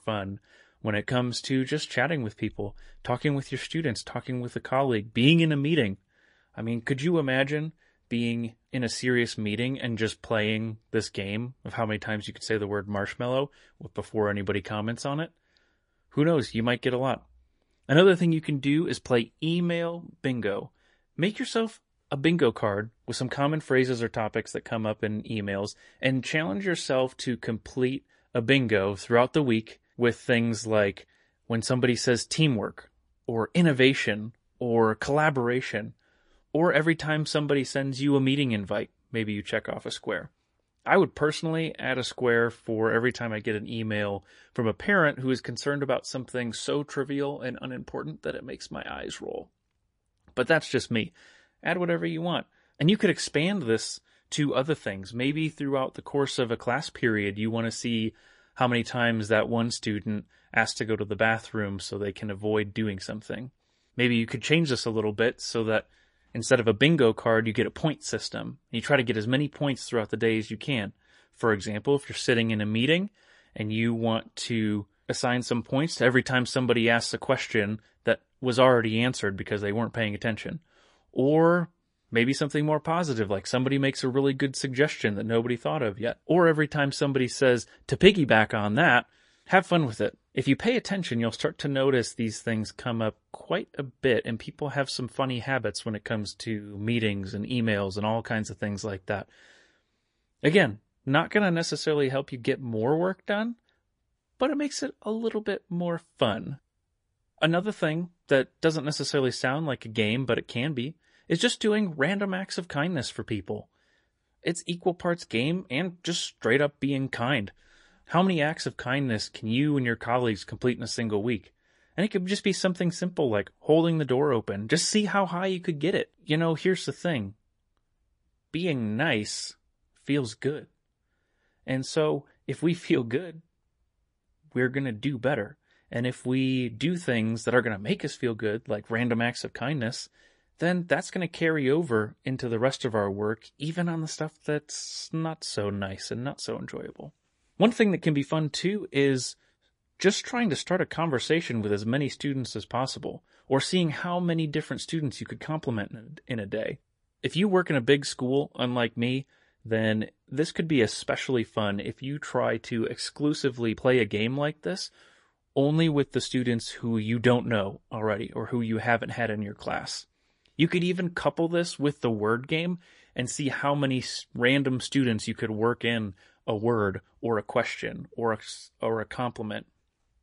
fun when it comes to just chatting with people, talking with your students, talking with a colleague, being in a meeting. I mean, could you imagine being in a serious meeting and just playing this game of how many times you could say the word marshmallow before anybody comments on it? Who knows? You might get a lot. Another thing you can do is play email bingo. Make yourself a bingo card with some common phrases or topics that come up in emails and challenge yourself to complete a bingo throughout the week with things like when somebody says teamwork or innovation or collaboration, or every time somebody sends you a meeting invite, maybe you check off a square. I would personally add a square for every time I get an email from a parent who is concerned about something so trivial and unimportant that it makes my eyes roll. But that's just me. Add whatever you want. And you could expand this to other things. Maybe throughout the course of a class period you want to see how many times that one student asked to go to the bathroom so they can avoid doing something. Maybe you could change this a little bit so that Instead of a bingo card, you get a point system. You try to get as many points throughout the day as you can. For example, if you're sitting in a meeting and you want to assign some points to every time somebody asks a question that was already answered because they weren't paying attention, or maybe something more positive, like somebody makes a really good suggestion that nobody thought of yet, or every time somebody says to piggyback on that, have fun with it. If you pay attention, you'll start to notice these things come up quite a bit, and people have some funny habits when it comes to meetings and emails and all kinds of things like that. Again, not gonna necessarily help you get more work done, but it makes it a little bit more fun. Another thing that doesn't necessarily sound like a game, but it can be, is just doing random acts of kindness for people. It's equal parts game and just straight up being kind. How many acts of kindness can you and your colleagues complete in a single week? And it could just be something simple like holding the door open, just see how high you could get it. You know, here's the thing being nice feels good. And so if we feel good, we're going to do better. And if we do things that are going to make us feel good, like random acts of kindness, then that's going to carry over into the rest of our work, even on the stuff that's not so nice and not so enjoyable. One thing that can be fun too is just trying to start a conversation with as many students as possible or seeing how many different students you could compliment in a day. If you work in a big school, unlike me, then this could be especially fun if you try to exclusively play a game like this only with the students who you don't know already or who you haven't had in your class. You could even couple this with the word game and see how many random students you could work in a word or a question or a, or a compliment